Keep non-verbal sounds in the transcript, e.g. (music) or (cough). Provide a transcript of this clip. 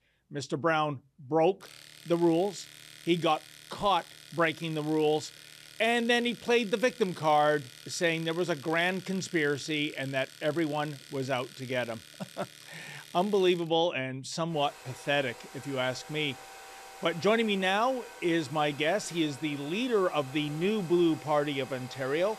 Mr. Brown broke the rules. He got Caught breaking the rules. And then he played the victim card, saying there was a grand conspiracy and that everyone was out to get him. (laughs) Unbelievable and somewhat pathetic, if you ask me. But joining me now is my guest. He is the leader of the New Blue Party of Ontario.